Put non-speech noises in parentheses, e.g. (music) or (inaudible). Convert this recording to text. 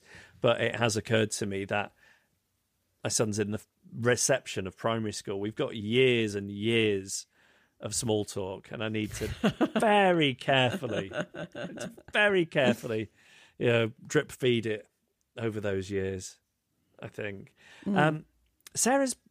but it has occurred to me that my son's in the reception of primary school. We've got years and years of small talk, and I need to (laughs) very carefully, to very carefully, you know, drip feed it over those years. I think. Mm. um Sarah's